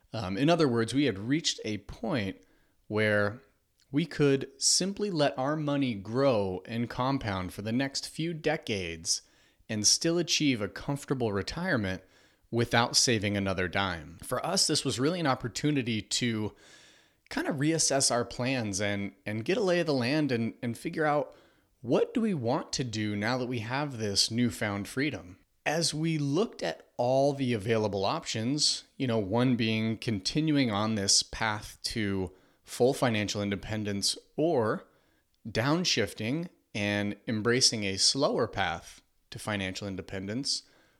Um, in other words, we had reached a point where we could simply let our money grow and compound for the next few decades and still achieve a comfortable retirement without saving another dime. For us, this was really an opportunity to kind of reassess our plans and, and get a lay of the land and, and figure out what do we want to do now that we have this newfound freedom as we looked at all the available options you know one being continuing on this path to full financial independence or downshifting and embracing a slower path to financial independence